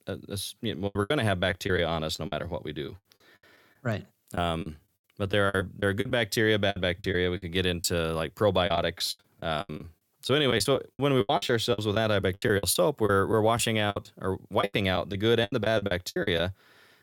a, a, well we're going to have bacteria on us no matter what we do right um, but there are there are good bacteria bad bacteria we could get into like probiotics um, so anyway so when we wash ourselves with antibacterial soap we're we're washing out or wiping out the good and the bad bacteria